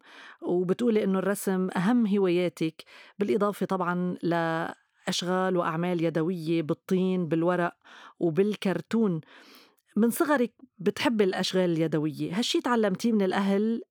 وبتقولي إنه الرسم أهم هواياتك بالإضافة طبعا لأشغال وأعمال يدوية بالطين بالورق وبالكرتون من صغرك بتحبي الأشغال اليدوية هالشي تعلمتيه من الأهل